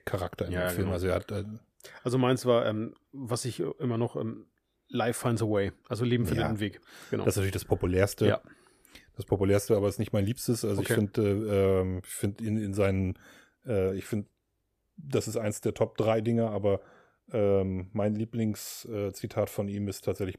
dem ja, ja, Film. Genau. Also, hat, äh, also meins war, ähm, was ich immer noch, ähm, Life finds a way, also Leben findet ja. einen Weg. Genau. Das ist natürlich das Populärste. Ja. Das populärste, aber es ist nicht mein Liebstes. Also okay. ich finde, äh, ich finde ihn in seinen. Äh, ich finde, das ist eins der Top drei Dinger. Aber äh, mein Lieblingszitat äh, von ihm ist